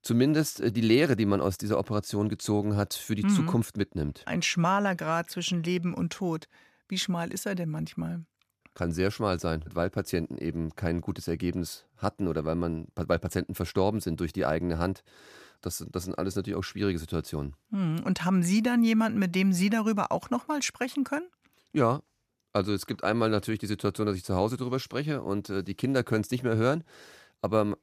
zumindest die Lehre, die man aus dieser Operation gezogen hat, für die hm. Zukunft mitnimmt. Ein schmaler Grad zwischen Leben und Tod. Wie schmal ist er denn manchmal? Kann sehr schmal sein, weil Patienten eben kein gutes Ergebnis hatten oder weil, man, weil Patienten verstorben sind durch die eigene Hand. Das, das sind alles natürlich auch schwierige Situationen. Hm. Und haben Sie dann jemanden, mit dem Sie darüber auch nochmal sprechen können? Ja. Also es gibt einmal natürlich die Situation, dass ich zu Hause darüber spreche und äh, die Kinder können es nicht mehr hören. Aber